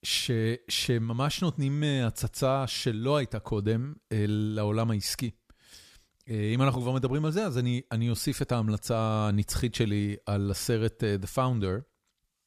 ש, שממש נותנים הצצה שלא הייתה קודם לעולם העסקי. אם אנחנו כבר מדברים על זה, אז אני אוסיף את ההמלצה הנצחית שלי על הסרט The Founder,